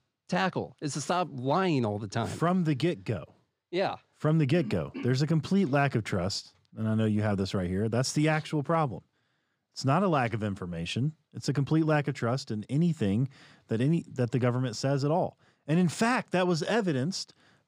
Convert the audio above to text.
tackle is to stop lying all the time. From the get-go. Yeah. From the get-go, there's a complete lack of trust and i know you have this right here that's the actual problem it's not a lack of information it's a complete lack of trust in anything that any that the government says at all and in fact that was evidenced